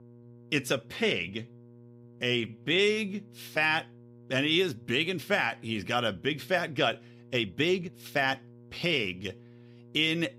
It's a pig, a big fat, and he is big and fat. He's got a big fat gut. A big fat pig in